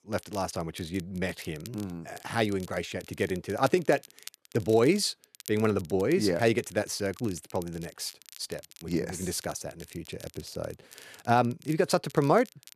left it last time, which is you'd met him, mm. uh, how you ingratiate to get into it. I think that the boys being one of the boys, yeah. how you get to that circle is the, probably the next step. We, yes. we can discuss that in a future episode. Um You've got stuff to promote.